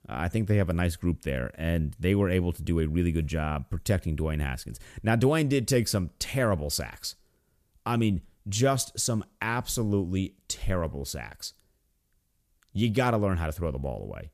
I think they have a nice group there and they were able to do a really good job protecting Dwayne Haskins. Now Dwayne did take some terrible sacks. I mean just some absolutely terrible sacks. You got to learn how to throw the ball away.